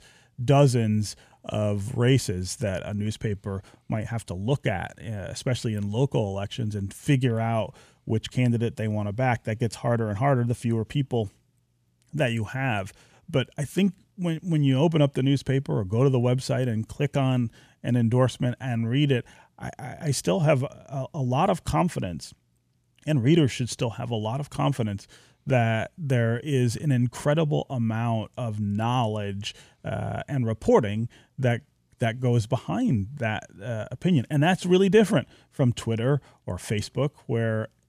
dozens of races that a newspaper might have to look at, uh, especially in local elections and figure out which candidate they want to back. That gets harder and harder the fewer people that you have. But I think. When, when you open up the newspaper or go to the website and click on an endorsement and read it, I, I still have a, a lot of confidence. and readers should still have a lot of confidence that there is an incredible amount of knowledge uh, and reporting that that goes behind that uh, opinion. And that's really different from Twitter or Facebook, where